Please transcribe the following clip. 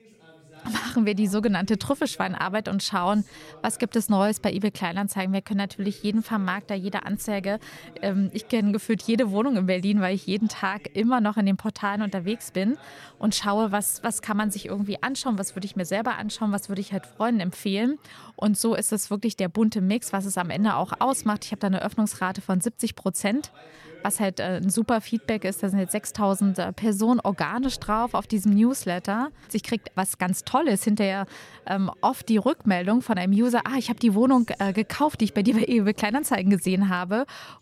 machen wir die sogenannte Trüffelschweinarbeit und schauen, was gibt es Neues bei Ebay Kleinanzeigen. Wir können natürlich jeden Vermarkt, da jede Anzeige, ähm, ich kenne gefühlt jede Wohnung in Berlin, weil ich jeden Tag immer noch in den Portalen unterwegs bin und schaue, was, was kann man sich irgendwie anschauen, was würde ich mir selber anschauen, was würde ich halt Freunden empfehlen. Und so ist das wirklich der bunte Mix, was es am Ende auch ausmacht. Ich habe da eine Öffnungsrate von 70 Prozent, was halt ein super Feedback ist. Da sind jetzt 6.000 Personen organisch drauf auf diesem Newsletter. Ich kriege was ganz ist hinterher ähm, oft die Rückmeldung von einem User: Ah, ich habe die Wohnung äh, gekauft, die ich bei dir bei Kleinanzeigen gesehen habe.